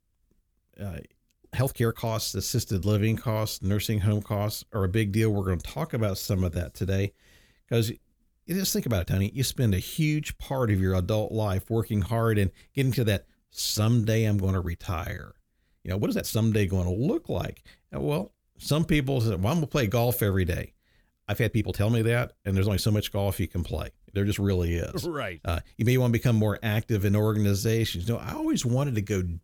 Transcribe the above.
uh, healthcare costs assisted living costs nursing home costs are a big deal we're going to talk about some of that today because you just think about it, Tony. You spend a huge part of your adult life working hard and getting to that someday I'm going to retire. You know, what is that someday going to look like? And well, some people say, Well, I'm going to play golf every day. I've had people tell me that, and there's only so much golf you can play. There just really is. Right. Uh, you may want to become more active in organizations. No, I always wanted to go